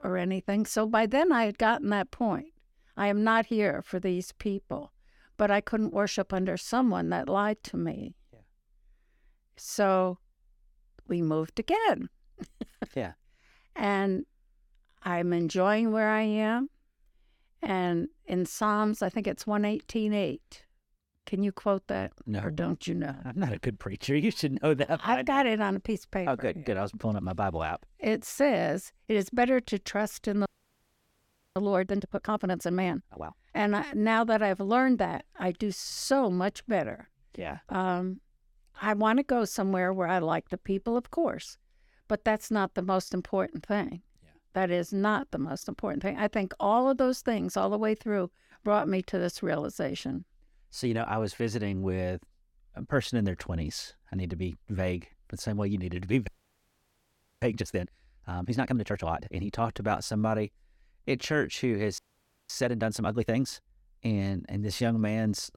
or anything. So by then I had gotten that point. I am not here for these people. But I couldn't worship under someone that lied to me. Yeah. So. We moved again. yeah. And I'm enjoying where I am. And in Psalms, I think it's 118.8. Can you quote that? No. Or don't you know? I'm not a good preacher. You should know that. I've I'd... got it on a piece of paper. Oh, good, yeah. good. I was pulling up my Bible app. It says, it is better to trust in the Lord than to put confidence in man. Oh, wow. And I, now that I've learned that, I do so much better. Yeah. Um. I want to go somewhere where I like the people, of course, but that's not the most important thing. Yeah. That is not the most important thing. I think all of those things, all the way through, brought me to this realization. So you know, I was visiting with a person in their twenties. I need to be vague, the same way you needed to be vague just then. Um, he's not coming to church a lot, and he talked about somebody at church who has said and done some ugly things. And and this young man's